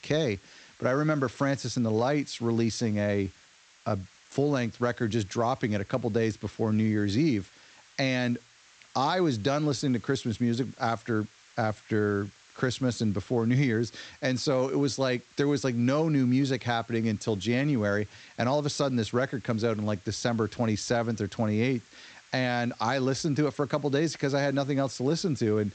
kay but i remember francis and the lights releasing a a full-length record just dropping it a couple days before new year's eve and i was done listening to christmas music after after Christmas and before New Year's, and so it was like there was like no new music happening until January, and all of a sudden this record comes out in like December 27th or 28th, and I listened to it for a couple of days because I had nothing else to listen to, and